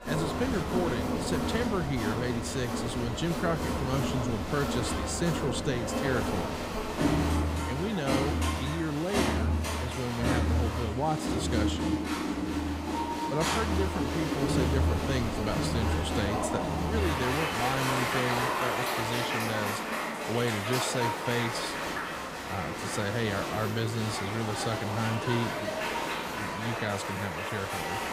As it's been reported, September here of 86 is when Jim Crockett Promotions would purchase the Central States territory. And we know a year later is when we have the whole Bill Watts discussion. But I've heard different people say different things about Central States that really they weren't buying anything that was positioned as a way to just save face. Uh, to say, hey, our, our business is really sucking hind teat, and we you guys can have our territory.